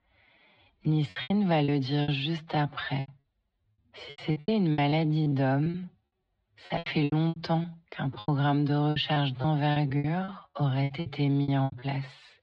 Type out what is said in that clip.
Nisrine va le dire juste après. Si c'était une maladie d'homme, ça fait longtemps qu'un programme de recherche d'envergure aurait été mis en place.